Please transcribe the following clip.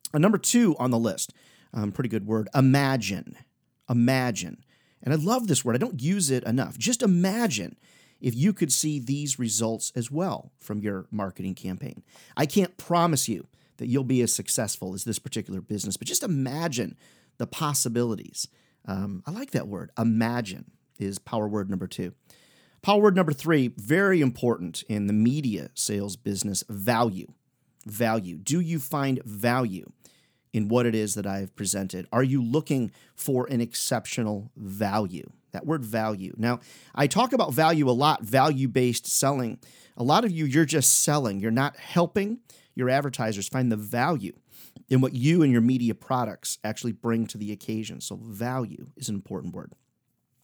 And number two on the list, um, pretty good word imagine. Imagine. And I love this word, I don't use it enough. Just imagine if you could see these results as well from your marketing campaign. I can't promise you that you'll be as successful as this particular business, but just imagine the possibilities. Um, I like that word. Imagine is power word number two. Power word number three, very important in the media sales business value. Value. Do you find value in what it is that I've presented? Are you looking for an exceptional value? That word value. Now, I talk about value a lot, value based selling. A lot of you, you're just selling. You're not helping your advertisers find the value in what you and your media products actually bring to the occasion. So, value is an important word.